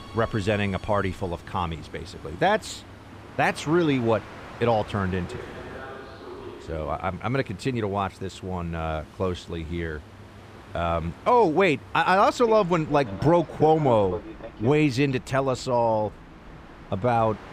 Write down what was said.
representing a party full of commies basically that's that's really what it all turned into so I'm, I'm going to continue to watch this one uh, closely here. Um, oh, wait. I also love when, like, Bro Cuomo weighs in to tell us all about